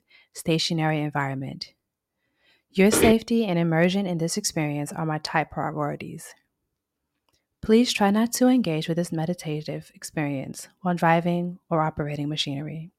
stationary environment your safety and immersion in this experience are my top priorities Please try not to engage with this meditative experience while driving or operating machinery.